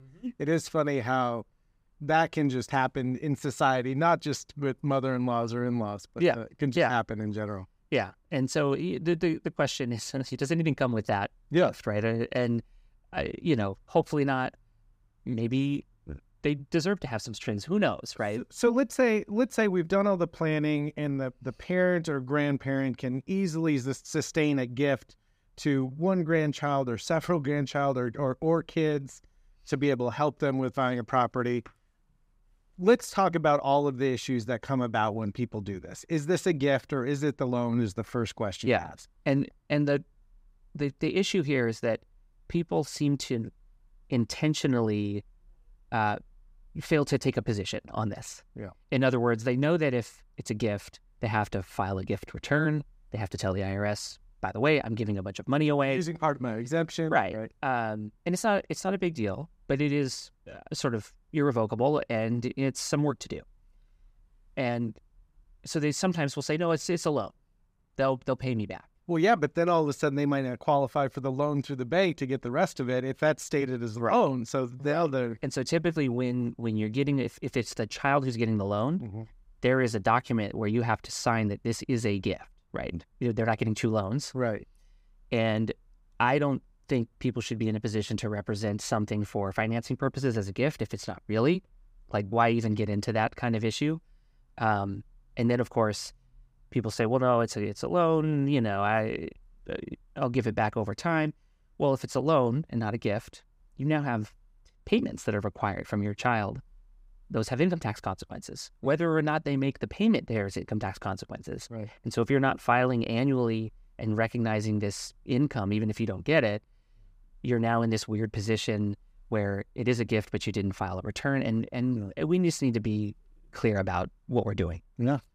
it is funny how that can just happen in society not just with mother-in-laws or in-laws but yeah uh, it can just yeah. happen in general yeah, and so the the, the question is: Does anything come with that? Yes. gift, right? And you know, hopefully not. Maybe they deserve to have some strings. Who knows, right? So, so let's say let's say we've done all the planning, and the, the parent or grandparent can easily sustain a gift to one grandchild or several grandchild or or, or kids to be able to help them with buying a property. Let's talk about all of the issues that come about when people do this. Is this a gift, or is it the loan? Is the first question. yes yeah. and and the, the the issue here is that people seem to intentionally uh, fail to take a position on this. Yeah. In other words, they know that if it's a gift, they have to file a gift return. They have to tell the IRS. By the way, I'm giving a bunch of money away using part of my exemption, right? right. Um, and it's not it's not a big deal, but it is yeah. a sort of irrevocable and it's some work to do and so they sometimes will say no it's it's a loan; they'll they'll pay me back well yeah but then all of a sudden they might not qualify for the loan through the bank to get the rest of it if that's stated as their right. wrong so they'll they're... and so typically when when you're getting if, if it's the child who's getting the loan mm-hmm. there is a document where you have to sign that this is a gift right they're not getting two loans right and I don't Think people should be in a position to represent something for financing purposes as a gift? If it's not really, like, why even get into that kind of issue? Um, and then, of course, people say, "Well, no, it's a it's a loan." You know, I I'll give it back over time. Well, if it's a loan and not a gift, you now have payments that are required from your child. Those have income tax consequences, whether or not they make the payment. There is income tax consequences, right. and so if you're not filing annually and recognizing this income, even if you don't get it. You're now in this weird position where it is a gift, but you didn't file a return, and and we just need to be clear about what we're doing. Yeah.